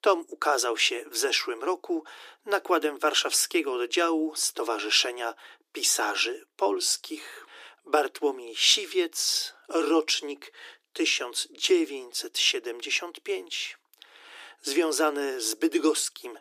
Tom ukazał się w zeszłym roku nakładem warszawskiego oddziału Stowarzyszenia Pisarzy Polskich. Bartłomiej Siwiec, rocznik 1975. Związany z bydgoskim